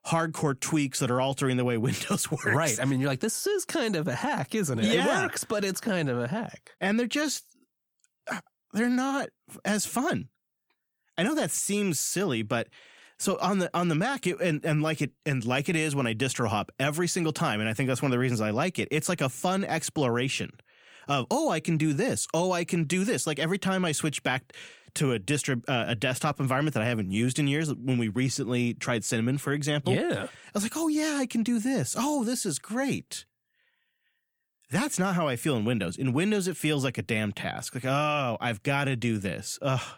hardcore tweaks that are altering the way windows works. right I mean you're like this is kind of a hack isn't it yeah. it works but it's kind of a hack and they're just they're not as fun I know that seems silly but so on the on the mac it, and and like it and like it is when i distro hop every single time and i think that's one of the reasons i like it it's like a fun exploration of oh i can do this oh i can do this like every time i switch back to a, distrib- uh, a desktop environment that I haven't used in years when we recently tried Cinnamon, for example. Yeah. I was like, oh, yeah, I can do this. Oh, this is great. That's not how I feel in Windows. In Windows, it feels like a damn task. Like, oh, I've got to do this. Oh,